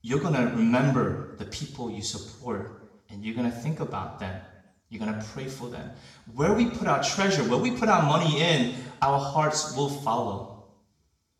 you're gonna remember the people you support and you're gonna think about them. You're gonna pray for them. Where we put our treasure, where we put our money in, our hearts will follow.